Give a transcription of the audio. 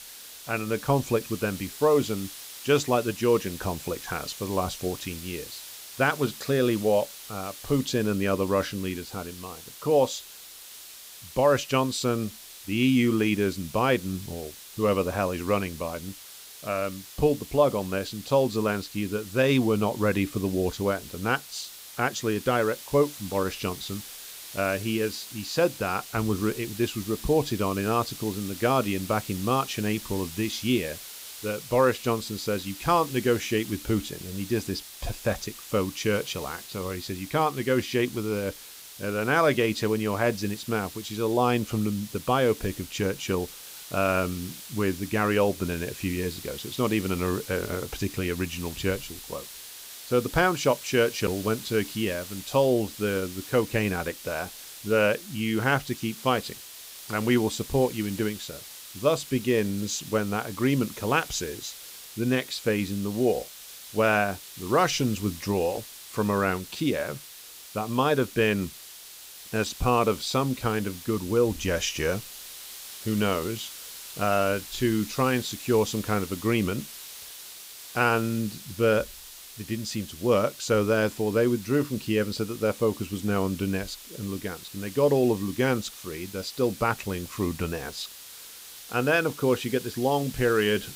and the conflict would then be frozen, just like the Georgian conflict has for the last fourteen years. That was clearly what. Uh, Putin and the other Russian leaders had in mind. Of course, Boris Johnson, the EU leaders, and Biden, or whoever the hell is running Biden, um, pulled the plug on this and told Zelensky that they were not ready for the war to end. And that's actually a direct quote from Boris Johnson. Uh, he has he said that, and was re- it, this was reported on in articles in the Guardian back in March and April of this year. That Boris Johnson says you can't negotiate with Putin, and he does this pathetic faux Churchill act, where he says you can't negotiate with a an alligator when your head's in its mouth, which is a line from the, the biopic of Churchill um, with Gary Oldman in it a few years ago. So it's not even an, a, a particularly original Churchill quote. So the Pound Shop Churchill went to Kiev and told the the cocaine addict there that you have to keep fighting, and we will support you in doing so. Thus begins when that agreement collapses, the next phase in the war, where the Russians withdraw from around Kiev. That might have been as part of some kind of goodwill gesture, who knows, uh, to try and secure some kind of agreement. and But it didn't seem to work, so therefore they withdrew from Kiev and said that their focus was now on Donetsk and Lugansk. And they got all of Lugansk freed, they're still battling through Donetsk. And then, of course, you get this long period